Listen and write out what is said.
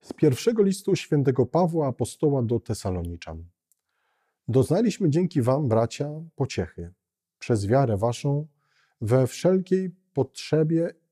Z pierwszego listu świętego Pawła Apostoła do Tesalonicza. Doznaliśmy dzięki Wam, bracia, pociechy, przez wiarę Waszą, we wszelkiej potrzebie